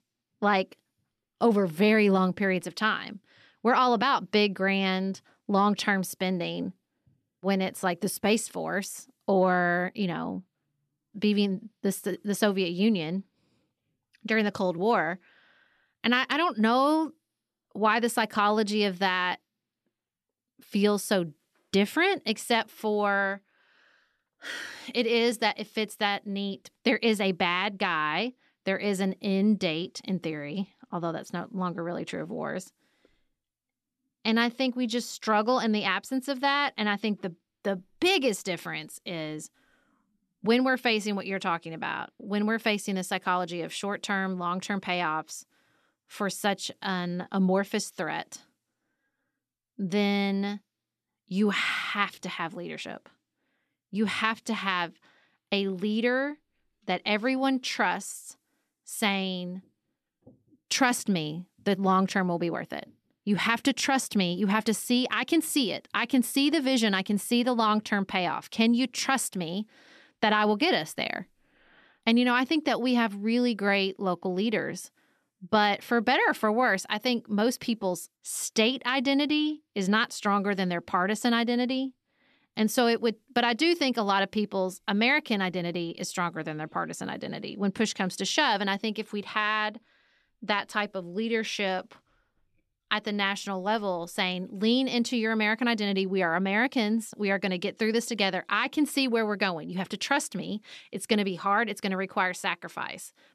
like, over very long periods of time. We're all about big, grand, long term spending when it's like the Space Force or, you know, beaving the, the Soviet Union during the Cold War. And I, I don't know why the psychology of that feels so different, except for it is that it fits that neat. There is a bad guy. There is an end date in theory, although that's no longer really true of wars. And I think we just struggle in the absence of that. And I think the the biggest difference is when we're facing what you're talking about, when we're facing the psychology of short-term, long-term payoffs for such an amorphous threat then you have to have leadership you have to have a leader that everyone trusts saying trust me that long term will be worth it you have to trust me you have to see i can see it i can see the vision i can see the long term payoff can you trust me that i will get us there and you know i think that we have really great local leaders but for better or for worse, I think most people's state identity is not stronger than their partisan identity. And so it would, but I do think a lot of people's American identity is stronger than their partisan identity when push comes to shove. And I think if we'd had that type of leadership at the national level saying, lean into your American identity, we are Americans, we are going to get through this together. I can see where we're going. You have to trust me. It's going to be hard, it's going to require sacrifice.